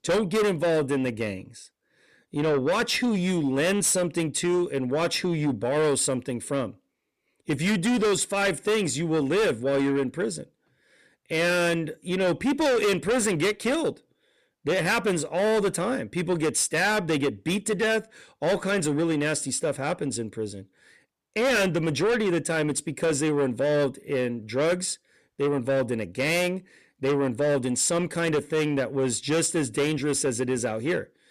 Don't get involved in the gangs. You know, watch who you lend something to and watch who you borrow something from. If you do those five things, you will live while you're in prison. And, you know, people in prison get killed. That happens all the time. People get stabbed, they get beat to death. All kinds of really nasty stuff happens in prison. And the majority of the time, it's because they were involved in drugs, they were involved in a gang, they were involved in some kind of thing that was just as dangerous as it is out here